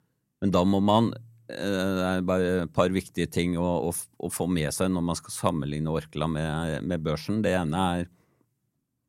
Men da må man Det er bare et par viktige ting å, å, å få med seg når man skal sammenligne Orkla med, med børsen. Det ene er